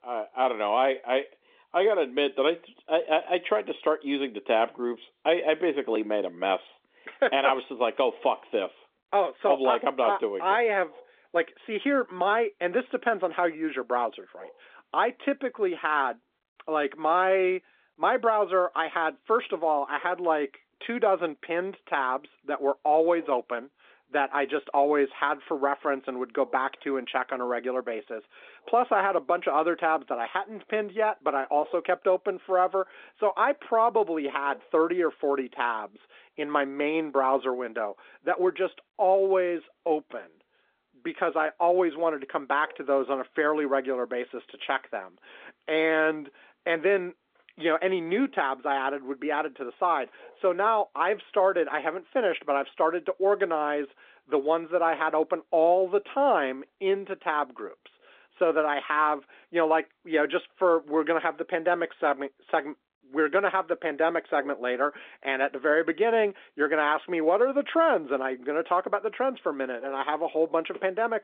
i don't know i i i gotta admit that I, I i tried to start using the tab groups i i basically made a mess and i was just like oh fuck this oh so I'm I, like i'm not I, doing i this. have like see here my and this depends on how you use your browsers right i typically had like my my browser i had first of all i had like two dozen pinned tabs that were always open that I just always had for reference and would go back to and check on a regular basis. Plus I had a bunch of other tabs that I hadn't pinned yet but I also kept open forever. So I probably had 30 or 40 tabs in my main browser window that were just always open because I always wanted to come back to those on a fairly regular basis to check them. And and then you know, any new tabs I added would be added to the side. So now I've started, I haven't finished, but I've started to organize the ones that I had open all the time into tab groups so that I have, you know, like, you know, just for, we're going to have the pandemic segment. segment we're going to have the pandemic segment later. And at the very beginning, you're going to ask me, what are the trends? And I'm going to talk about the trends for a minute. And I have a whole bunch of